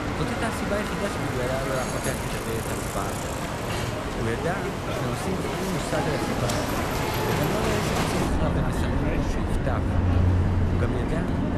זאת הייתה הסיבה היחידה שבגללה לא היה פותח את הדלת אף פעם. הוא ידע שלנוסעים בכלל אין מושג על הסיבה הזאת, וגם לא לאלה שרצים אחריו ומסמנים לו שיפתח. הוא גם ידע